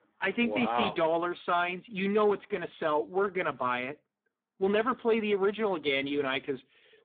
I think wow. they see dollar signs. You know, it's going to sell. We're going to buy it. We'll never play the original again, you and I, because